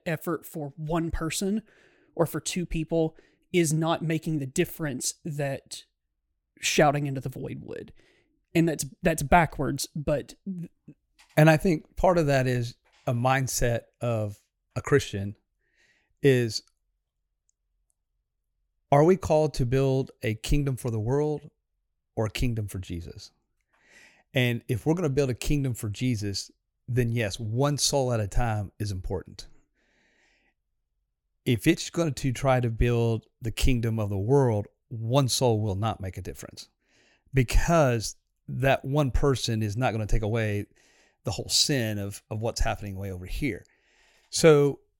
effort for one person or for two people is not making the difference that shouting into the void would and that's that's backwards but th- and i think part of that is a mindset of a Christian is are we called to build a kingdom for the world or a kingdom for Jesus? And if we're gonna build a kingdom for Jesus, then yes, one soul at a time is important. If it's going to try to build the kingdom of the world, one soul will not make a difference because that one person is not gonna take away the whole sin of of what's happening way over here. So,